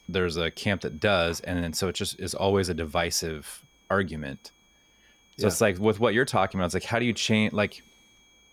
there's a camp that does, and then so it just is always a divisive argument. So yeah. it's like with what you're talking about, it's like how do you change? Like